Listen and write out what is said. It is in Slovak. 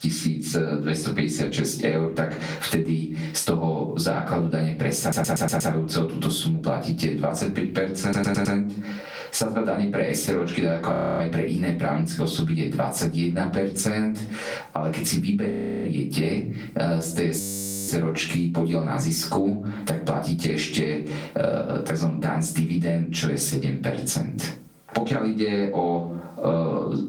256 eur, tak vtedy z toho základu dane presajúceho túto sumu platíte 25%. Sadzba dane pre SROčky, tak ako aj pre iné právnické osoby, je 21%, ale keď si vyberiete z tej SROčky podiel na zisku, tak platíte ešte tzv. dan dividend, čo je 7 Pokiaľ ide o